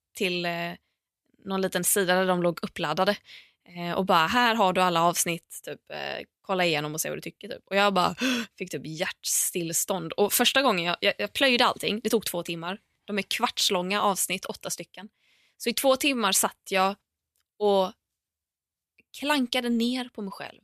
till eh, någon liten sida där de låg uppladdade. Eh, och bara, här har du alla avsnitt. Typ, eh, kolla igenom och se vad du tycker. Typ. Och jag bara Åh! fick typ hjärtstillestånd. Och första gången jag, jag, jag plöjde allting, det tog två timmar. De är kvarts långa avsnitt, åtta stycken. Så i två timmar satt jag och klankade ner på mig själv